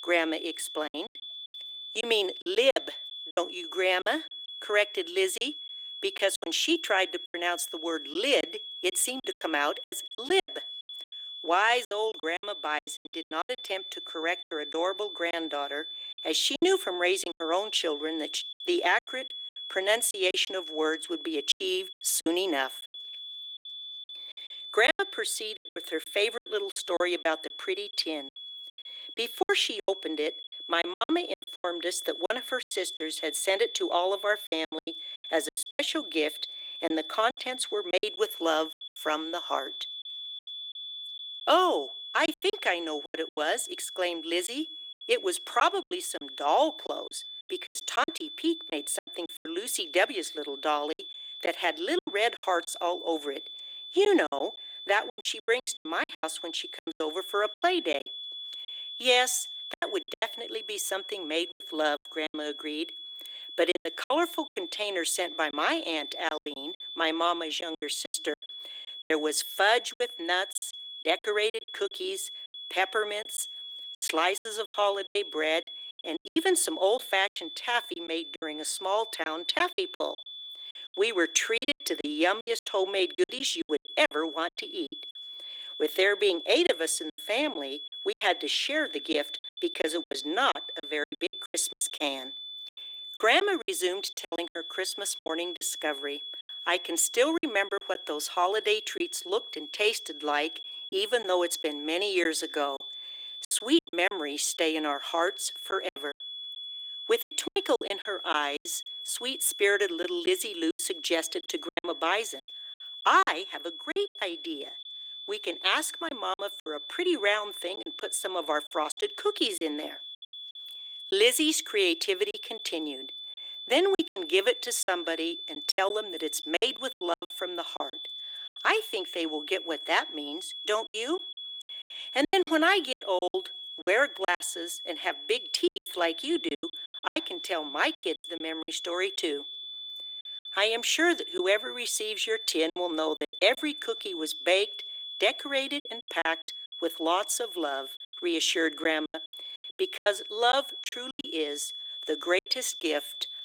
Grandma explained. You mean Lib, don't you, Grandma? corrected Lizzie, because when she tried to pronounce the word LID, it seemed to come out as Lib. Wise old Grandma Bison did not attempt to correct her adorable granddaughter, as she knew from raising her own children that the accurate pronunciation of words would be achieved soon enough. Grandma proceeded with her favorite little story about the pretty tin. Before she opened it, my mama informed us that one of her sisters had sent it to all of our family as a special gift, and the contents were made with love from the heart. "Oh, I think I know what it was," exclaimed Lizzie. "It was probably some doll clothes, because Tonty Peake made something for Lucy W.'s little dolly that had little red hearts all over it. You know that one she brings to my house when she comes over for a play day. Yes, that would definitely be something made with love," Grandma agreed. "But in the colorful container sent by my Aunt Aline, my mamma's younger sister, there was fudge with nuts. Decorated cookies, peppermints, slices of holiday bread, and even some old fashioned taffy made during a small town taffy pull. We were treated to the yummiest homemade goodies you would ever want to eat. With there being eight of us in the family, we had to share the gift because it was not a very big Christmas can. Grandma resumed telling her Christmas morning discovery. I can still remember what those holiday treats looked and tasted like, even though it's been many years ago. Sweet memories stay in our hearts forever. With a twinkle in her eyes, sweet-spirited little Lizzie Lou suggested to Grandma Bison, I have a great idea. We can ask my Mama for a pretty round thing and put some of our frosted cookies in there. Lizzie's creativity continued. Then we can give it to somebody and tell them that it's made with love from the heart. I think they will get what that means, don't you? And then when I get old, wear glasses, and have big teeth like you do, I can tell my kids the memory story too. I am sure that whoever receives your tin will know that every cookie was baked, decorated, and packed with lots of love, reassured Grandma, because love truly is the greatest gift.